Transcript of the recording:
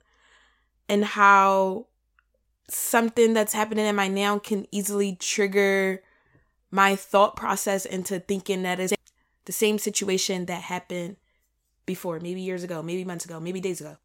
and how something that's happening in my now can easily trigger my thought process into thinking that is the same situation that happened. Before, maybe years ago, maybe months ago, maybe days ago,